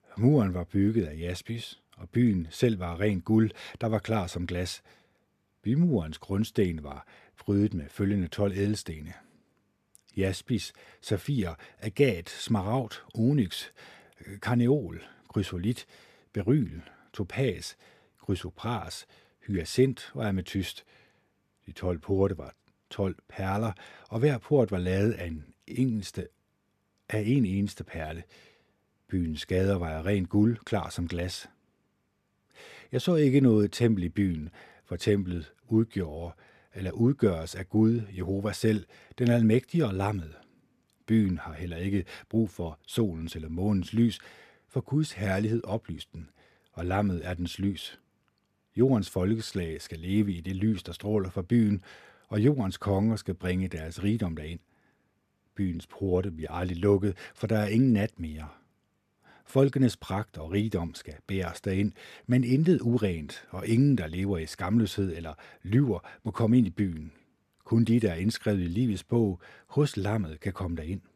Muren var bygget af jaspis, og byen selv var rent guld, der var klar som glas. Bymurens grundsten var frydet med følgende 12 edelstene. Jaspis, safir, agat, smaragd, onyx, karneol, krysolit, beryl, topaz, krysopras, hyacint og ametyst. De 12 porte var 12 perler, og hver port var lavet af en eneste, af en eneste perle. Byens skader var af rent guld, klar som glas. Jeg så ikke noget tempel i byen, for templet udgjorde, eller udgøres af Gud, Jehova selv, den almægtige og lammet. Byen har heller ikke brug for solens eller månens lys, for Guds herlighed oplyste den, og lammet er dens lys. Jordens folkeslag skal leve i det lys, der stråler fra byen, og jordens konger skal bringe deres rigdom derind. Byens porte bliver aldrig lukket, for der er ingen nat mere. Folkenes pragt og rigdom skal bæres derind, men intet urent, og ingen, der lever i skamløshed eller lyver, må komme ind i byen. Kun de, der er indskrevet i livets bog, hos lammet, kan komme derind.